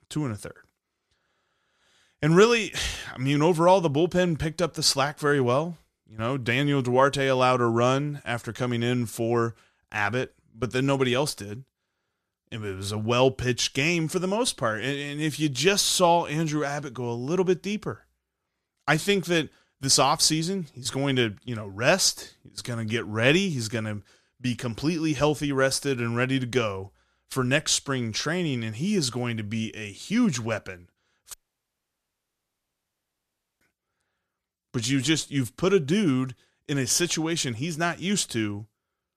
two and a third. And really, I mean, overall, the bullpen picked up the slack very well you know daniel duarte allowed a run after coming in for abbott but then nobody else did it was a well-pitched game for the most part and if you just saw andrew abbott go a little bit deeper i think that this offseason he's going to you know rest he's going to get ready he's going to be completely healthy rested and ready to go for next spring training and he is going to be a huge weapon for but you just you've put a dude in a situation he's not used to